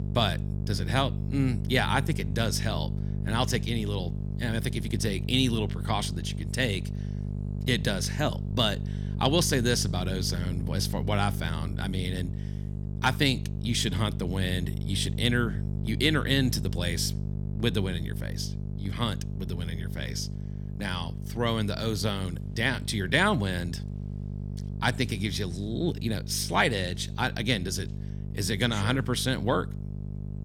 But does it help? Mm, yeah, I think it does help. And I'll take any little and I think if you could take any little precaution that you can take, it does help. But I will say this about ozone as far what I found. I mean, and I think you should hunt the wind. You should enter, you enter into the place with the wind in your face. You hunt with the wind in your face. Now throwing the ozone down to your downwind i think it gives you you know slight edge I, again does it is it gonna 100% work